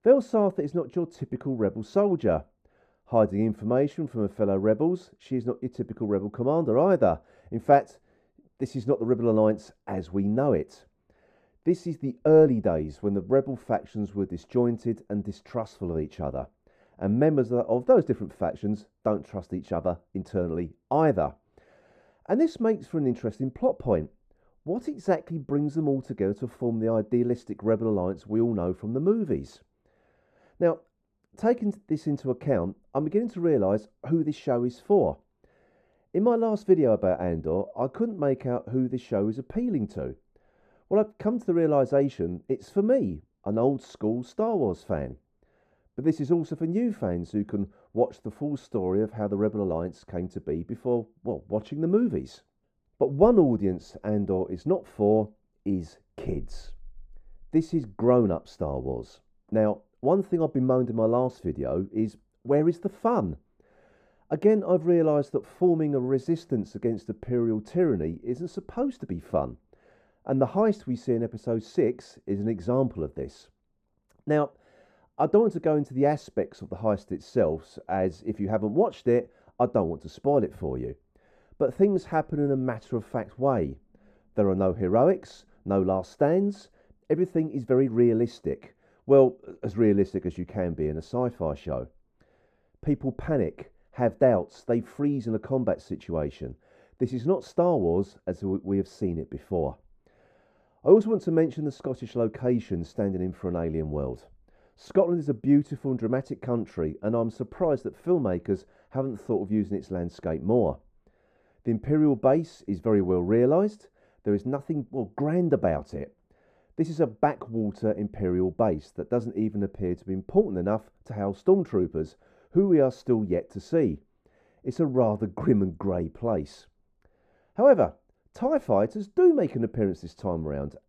Val Sartha is not your typical rebel soldier. Hiding information from her fellow rebels, she is not your typical rebel commander either. In fact, this is not the Rebel Alliance as we know it. This is the early days when the rebel factions were disjointed and distrustful of each other. And members of those different factions don't trust each other internally either. And this makes for an interesting plot point. What exactly brings them all together to form the idealistic rebel alliance we all know from the movies? Now, taking this into account, I'm beginning to realise who this show is for. In my last video about Andor, I couldn't make out who this show is appealing to. Well, I've come to the realisation it's for me, an old school Star Wars fan, but this is also for new fans who can watch the full story of how the Rebel Alliance came to be before, well, watching the movies. But one audience and/or is not for is kids. This is grown-up Star Wars. Now, one thing I've been moaned in my last video is where is the fun? Again, I've realised that forming a resistance against imperial tyranny isn't supposed to be fun. And the heist we see in episode 6 is an example of this. Now, I don't want to go into the aspects of the heist itself, as if you haven't watched it, I don't want to spoil it for you. But things happen in a matter of fact way. There are no heroics, no last stands. Everything is very realistic. Well, as realistic as you can be in a sci fi show. People panic, have doubts, they freeze in a combat situation. This is not Star Wars as we have seen it before i also want to mention the scottish location standing in for an alien world scotland is a beautiful and dramatic country and i'm surprised that filmmakers haven't thought of using its landscape more the imperial base is very well realised there is nothing more grand about it this is a backwater imperial base that doesn't even appear to be important enough to house stormtroopers who we are still yet to see it's a rather grim and grey place however TIE Fighters do make an appearance this time around